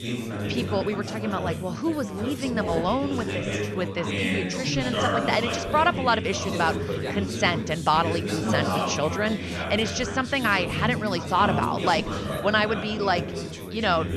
people we were talking about like well who was leaving them alone with this with this pediatrician and stuff like that and it just brought up a lot of issues about consent and bodily consent with children and it's just something i hadn't really thought about like when i would be like you know